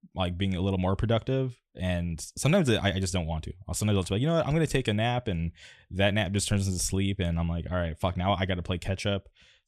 like being a little more productive and sometimes I, I just don't want to sometimes I'll just be like you know what I'm gonna take a nap and that nap just turns into sleep and I'm like all right fuck now I gotta play catch up